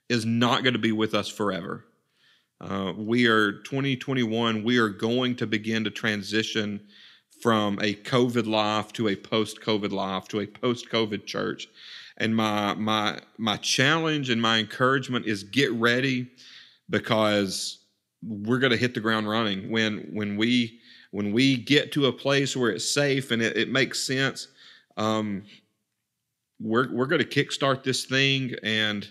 is not going to be with us forever. Uh, we are twenty twenty one. We are going to begin to transition from a COVID life to a post COVID life to a post COVID church. And my my my challenge and my encouragement is get ready, because we're going to hit the ground running when, when we, when we get to a place where it's safe and it, it makes sense. Um, we're, we're going to kick kickstart this thing. And